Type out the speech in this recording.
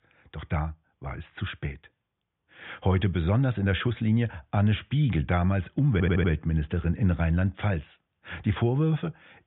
Doch da war es zu spät. Heute besonders in der Schusslinie Anne Spiegel, damals Umweltministerin in Rheinland Pfalz. Die Vorwürfe,